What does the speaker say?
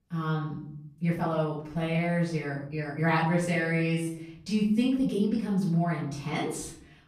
um, your fellow players, your your your adversaries? Do you think the game becomes more intense